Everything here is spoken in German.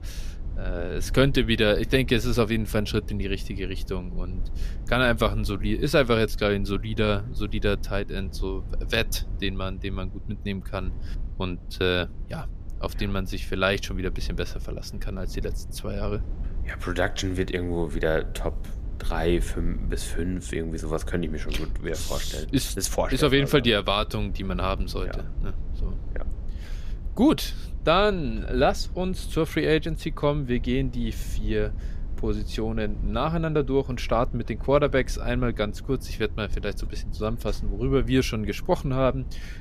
äh, es könnte wieder, ich denke, es ist auf jeden Fall ein Schritt in die richtige Richtung. Und kann einfach ein soli- ist einfach jetzt gerade ein solider end so Wett, den man, den man gut mitnehmen kann. Und äh, ja. Auf den man sich vielleicht schon wieder ein bisschen besser verlassen kann als die letzten zwei Jahre. Ja, Production wird irgendwo wieder Top 3 5 bis 5, irgendwie sowas könnte ich mir schon gut vorstellen. Ist, ist, ist auf jeden aber. Fall die Erwartung, die man haben sollte. Ja. Ne, so. ja. Gut, dann lass uns zur Free Agency kommen. Wir gehen die vier Positionen nacheinander durch und starten mit den Quarterbacks. Einmal ganz kurz, ich werde mal vielleicht so ein bisschen zusammenfassen, worüber wir schon gesprochen haben.